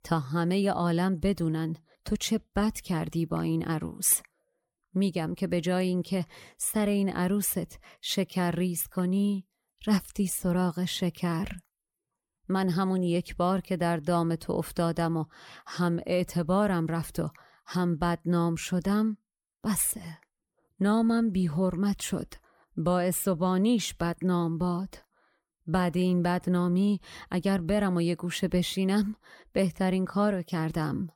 تا همه عالم بدونن تو چه بد کردی با این عروس میگم که به جای اینکه سر این عروست شکر ریز کنی رفتی سراغ شکر من همون یک بار که در دام تو افتادم و هم اعتبارم رفت و هم بدنام شدم بسه نامم بی حرمت شد با اسبانیش بدنام باد بعد این بدنامی اگر برم و یه گوشه بشینم بهترین کار کردم